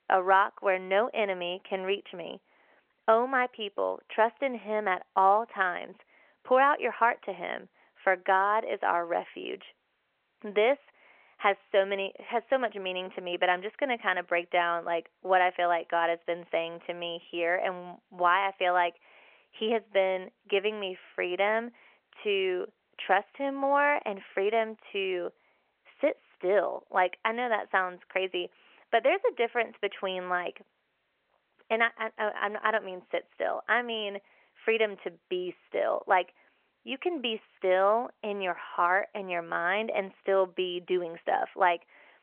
a rock where no enemy can reach me. O oh, my people, trust in Him at all times. Pour out your heart to Him, for God is our refuge. This has so many has so much meaning to me but i'm just going to kind of break down like what i feel like god has been saying to me here and why i feel like he has been giving me freedom to trust him more and freedom to sit still like i know that sounds crazy but there's a difference between like and i, I, I don't mean sit still i mean freedom to be still like you can be still in your heart and your mind and still be doing stuff. Like